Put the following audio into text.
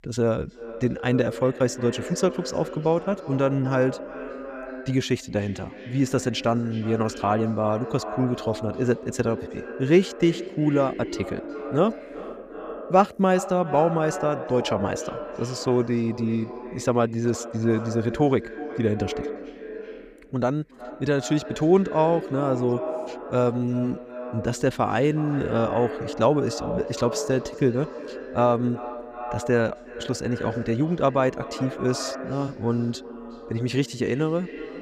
dass er den einen der erfolgreichsten deutschen Fußballclubs aufgebaut hat und dann halt die Geschichte dahinter, wie ist das entstanden, wie er in Australien war, Lukas cool getroffen hat, etc. pp. Richtig cooler Artikel, ne? Wachtmeister, Baumeister, Deutscher Meister. Das ist so die, die ich sag mal, dieses, diese, diese Rhetorik, die dahinter steckt. Und dann wird er natürlich betont auch, ne, also ähm, dass der Verein äh, auch, ich glaube, ich, ich glaube, es ist der Artikel, ne, ähm, dass der schlussendlich auch mit der Jugendarbeit aktiv ist. Ne? Und wenn ich mich richtig erinnere,